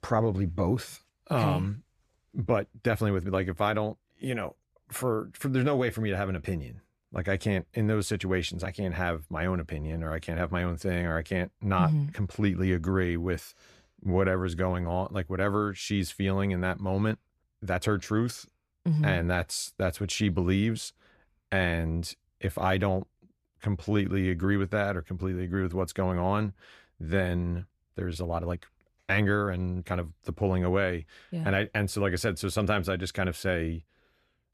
probably both hmm. um but definitely with me like if i don't you know for, for there's no way for me to have an opinion like i can't in those situations i can't have my own opinion or i can't have my own thing or i can't not mm-hmm. completely agree with whatever's going on like whatever she's feeling in that moment that's her truth mm-hmm. and that's that's what she believes and if i don't completely agree with that or completely agree with what's going on then there's a lot of like anger and kind of the pulling away yeah. and I and so like I said so sometimes I just kind of say